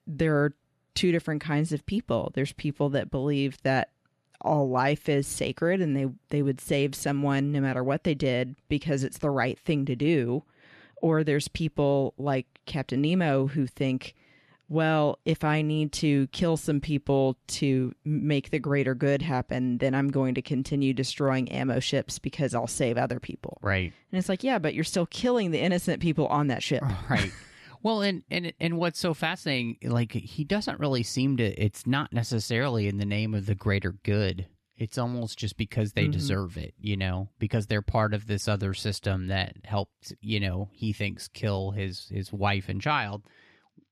there are two different kinds of people. There's people that believe that all life is sacred and they, they would save someone no matter what they did because it's the right thing to do. Or there's people like, Captain Nemo, who think, "Well, if I need to kill some people to make the greater good happen, then I'm going to continue destroying ammo ships because I'll save other people, right and it's like, yeah, but you're still killing the innocent people on that ship right well and and and what's so fascinating, like he doesn't really seem to it's not necessarily in the name of the greater good it's almost just because they deserve mm-hmm. it you know because they're part of this other system that helped you know he thinks kill his, his wife and child